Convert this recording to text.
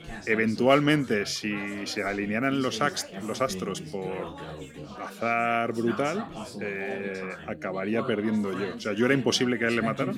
eventualmente, si se alinearan los astros por un azar brutal... Eh, acabaría perdiendo yo. O sea, yo era imposible que a él le matara,